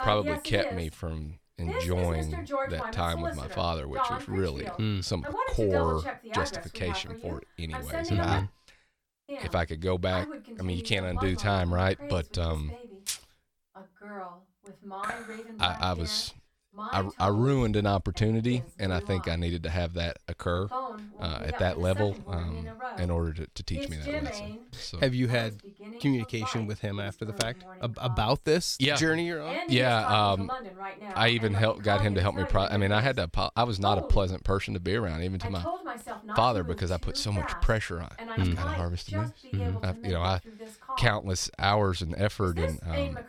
probably kept me from enjoying that time with my father which was really mm. some of the core justification for it anyways and mm-hmm. i if i could go back i mean you can't undo time right but um i i was i, I ruined an opportunity and i think i needed to have that occur uh at that level um in order to, to teach me that lesson, so. have you had communication with him after the fact about this yeah. journey you're on? Yeah, um, I even helped got him to help me. Pro- I mean, I had to. I was not a pleasant person to be around, even to my father, because I put so much pressure on. Mm-hmm. I've got to harvest the moose. Mm-hmm. I've, you know, I countless hours and effort and um,